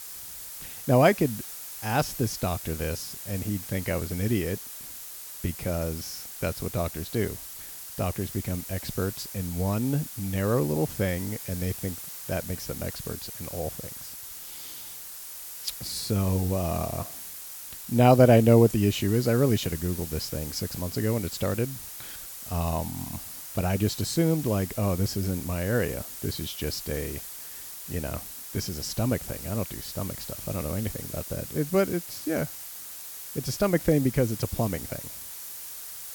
now i could ask this doctor this and he'd think i was an idiot because that's what doctors do. doctors become experts in one narrow little thing, and they think that makes them experts in all things. so uh, now that i know what the issue is, i really should have googled this thing six months ago when it started. Um, but i just assumed, like, oh, this isn't my area. this is just a, you know, this is a stomach thing. i don't do stomach stuff. i don't know anything about that. It, but it's, yeah, it's a stomach thing because it's a plumbing thing.